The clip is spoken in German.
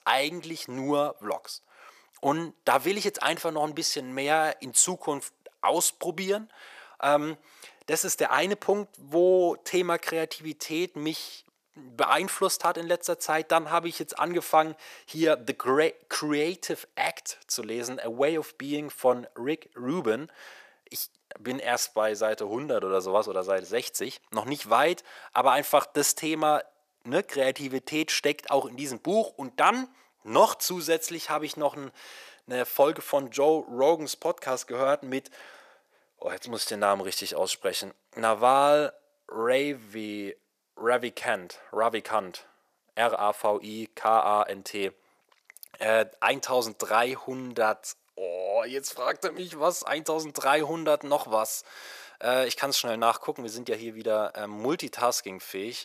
eigentlich nur Vlogs. Und da will ich jetzt einfach noch ein bisschen mehr in Zukunft ausprobieren. Ähm, das ist der eine Punkt, wo Thema Kreativität mich beeinflusst hat in letzter Zeit. Dann habe ich jetzt angefangen, hier The Creative Act zu lesen, A Way of Being von Rick Rubin bin erst bei Seite 100 oder sowas oder Seite 60. Noch nicht weit, aber einfach das Thema ne, Kreativität steckt auch in diesem Buch. Und dann noch zusätzlich habe ich noch ein, eine Folge von Joe Rogans Podcast gehört mit, oh, jetzt muss ich den Namen richtig aussprechen, Naval Ravikant, R-A-V-I-K-A-N-T, äh, 1300 Oh, jetzt fragt er mich was, 1300 noch was. Äh, ich kann es schnell nachgucken, wir sind ja hier wieder äh, multitaskingfähig.